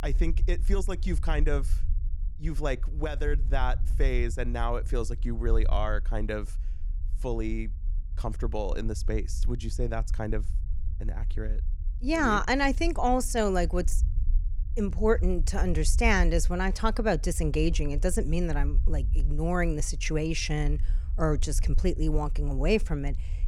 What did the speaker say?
i think it feels like you've kind of you've like weathered that phase and now it feels like you really are kind of fully comfortable in the space would you say that's kind of an accurate yeah theme? and i think also like what's important to understand is when i talk about disengaging it doesn't mean that i'm like ignoring the situation or just completely walking away from it,